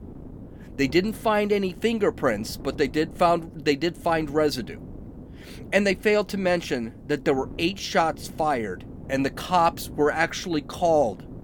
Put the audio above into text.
They didn't find any fingerprints, but they did found they did find residue and they failed to mention that there were eight shots fired and the cops were actually called